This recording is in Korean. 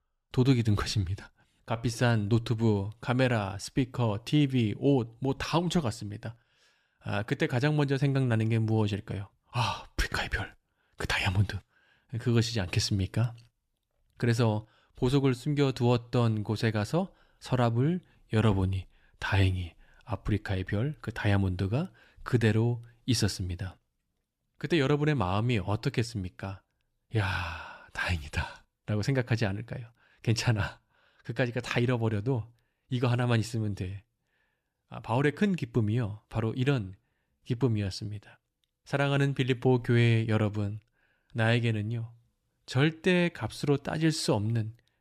도둑이 든 것입니다. 값비싼 노트북, 카메라, 스피커, TV, 옷, 뭐다 훔쳐갔습니다. 아, 그때 가장 먼저 생각나는 게 무엇일까요? 아, 아프리카의 별. 그 다이아몬드. 그것이지 않겠습니까? 그래서 보석을 숨겨 두었던 곳에 가서 서랍을 열어보니 다행히 아프리카의 별그 다이아몬드가 그대로 있었습니다. 그때 여러분의 마음이 어떻겠습니까? 야, 다행이다라고 생각하지 않을까요? 괜찮아. 그까지가 다 잃어버려도 이거 하나만 있으면 돼. 아, 바울의 큰 기쁨이요. 바로 이런 기쁨이었습니다. 사랑하는 빌리포 교회 여러분, 나에게는요. 절대 값으로 따질 수 없는